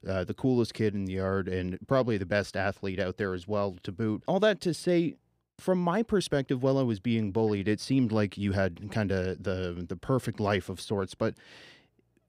the coolest kid in the yard, and probably the best athlete out there as well, to boot. All that to say, from my perspective, while I was being bullied, it seemed like you had kind of the, the perfect life of sorts. But